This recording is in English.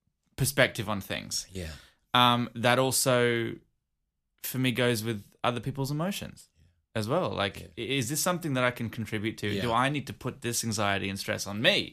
perspective on things. Yeah. Um that also for me goes with other people's emotions yeah. as well. Like yeah. is this something that I can contribute to? Yeah. Do I need to put this anxiety and stress on me?